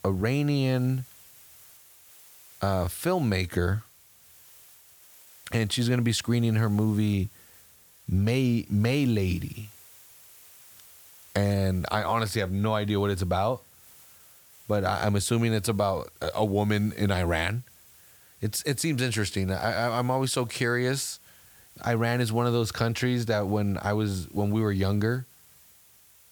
Iranian uh filmmaker. And she's gonna be screening her movie May May Lady. And I honestly have no idea what it's about, but I'm assuming it's about a woman in Iran. It's it seems interesting. I I'm always so curious. Iran is one of those countries that when I was when we were younger,